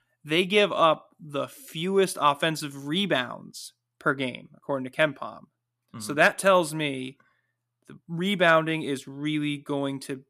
they give up the fewest offensive rebounds per game, according to Kempom. Mm-hmm. So that tells me the rebounding is really going to